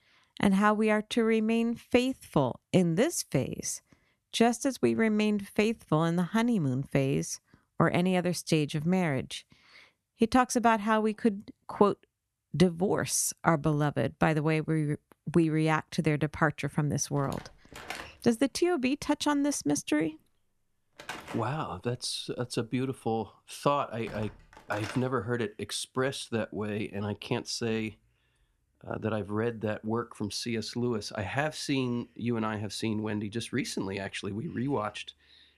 and how we are to remain faithful in this phase just as we remained faithful in the honeymoon phase or any other stage of marriage he talks about how we could quote divorce our beloved by the way we, re- we react to their departure from this world does the tob touch on this mystery wow that's that's a beautiful thought i, I... I've never heard it expressed that way, and I can't say uh, that I've read that work from C.S. Lewis. I have seen, you and I have seen, Wendy, just recently actually, we rewatched